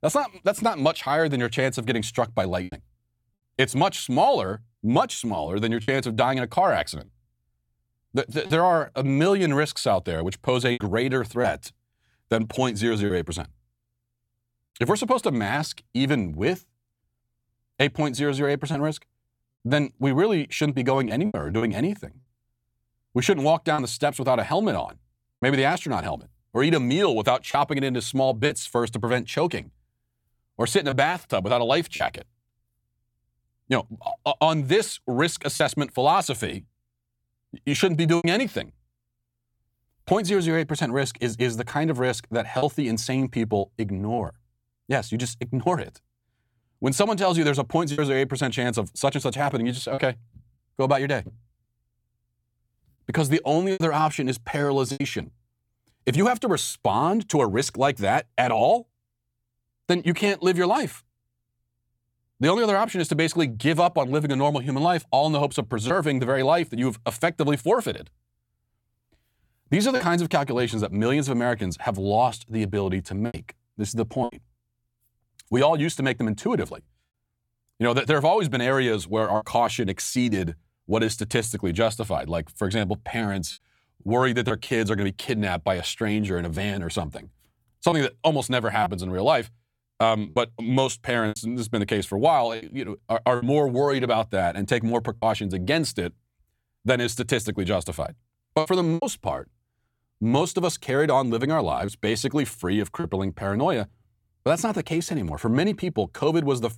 not that's not much higher than your chance of getting struck by lightning. It's much smaller, much smaller than your chance of dying in a car accident. There are a million risks out there which pose a greater threat than 0.008%. If we're supposed to mask even with 8.008% risk, then we really shouldn't be going anywhere or doing anything. We shouldn't walk down the steps without a helmet on, maybe the astronaut helmet, or eat a meal without chopping it into small bits first to prevent choking, or sit in a bathtub without a life jacket. You know, on this risk assessment philosophy, you shouldn't be doing anything. 0.008% risk is is the kind of risk that healthy insane people ignore. Yes, you just ignore it. When someone tells you there's a 0.008% chance of such and such happening, you just say, okay, go about your day. Because the only other option is paralyzation. If you have to respond to a risk like that at all, then you can't live your life. The only other option is to basically give up on living a normal human life, all in the hopes of preserving the very life that you've effectively forfeited. These are the kinds of calculations that millions of Americans have lost the ability to make. This is the point. We all used to make them intuitively. You know, there have always been areas where our caution exceeded what is statistically justified. Like, for example, parents worried that their kids are going to be kidnapped by a stranger in a van or something—something something that almost never happens in real life. Um, but most parents, and this has been the case for a while, you know, are, are more worried about that and take more precautions against it than is statistically justified. But for the most part, most of us carried on living our lives basically free of crippling paranoia but that's not the case anymore. for many people, covid was the